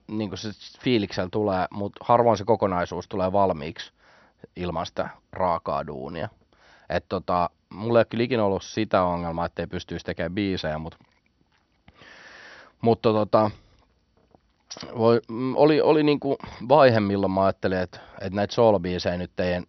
niin se fiiliksel tulee, mutta harvoin se kokonaisuus tulee valmiiksi ilman sitä raakaa duunia. Että, tota, mulla ei kyllä ollut sitä ongelmaa, ettei pystyisi tekemään biisejä, mutta, mutta tota, voi, oli, oli, oli niin vaihe, milloin mä ajattelin, että, että näitä soul nyt ei